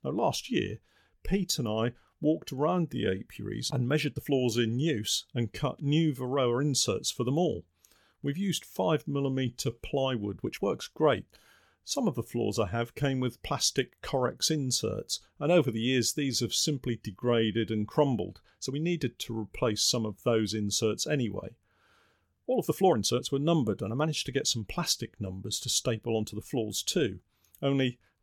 now last year pete and i Walked around the apiaries and measured the floors in use and cut new Varroa inserts for them all. We've used 5mm plywood, which works great. Some of the floors I have came with plastic Corex inserts, and over the years these have simply degraded and crumbled, so we needed to replace some of those inserts anyway. All of the floor inserts were numbered, and I managed to get some plastic numbers to staple onto the floors too, only